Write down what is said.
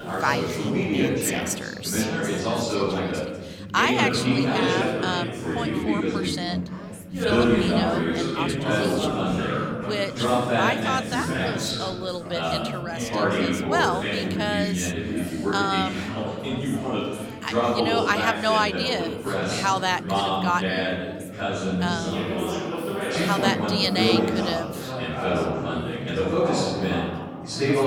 viking ancestors. That's that's interesting. I actually have um 0.4% Filipino and Austronesian, which I thought that was a little bit interesting as well because um I you know, I have no idea how that could have gotten um, how that dna could have